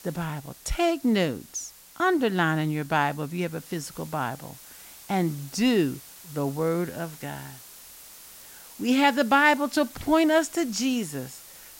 the Bible. Take notes, underline in your Bible if you have a physical Bible, and do the Word of God. We have the Bible to point us to Jesus